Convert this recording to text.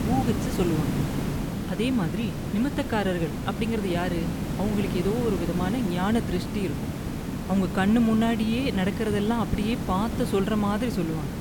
ஊகிச்சு சொல்லுவாங்க அதே மாதிரி நிமித்தக்காரர்கள் அப்படிங்கிறது யாரு அவங்களுக்கு ஏதோ ஒரு விதமான ஞான திருஷ்டி இருக்கும் அவங்க கண்ணு முன்னாடியே நடக்கிறதெல்லாம் அப்படியே பார்த்து சொல்கிற மாதிரி சொல்லுவாங்க